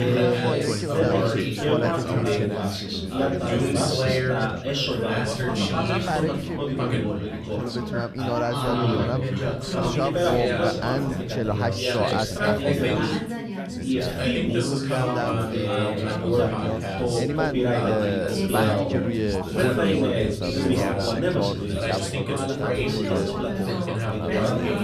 من با اینایی که مثلا اون حالت تنشن همیشه وجود داشت اون استکا که وجود داشت من برای اینکه ببین حالا بتونم اینا رو اذیت بکنم شاید واقعا 48 ساعت نخوابیدم تو... کردم خوندم در مورد این تمام این کمپانی ها یعنی من وقتی که روی کل اون مثلا روی اون چهار روز کپستون گذاشتم رو کل فوق لیسانسم نذاشتم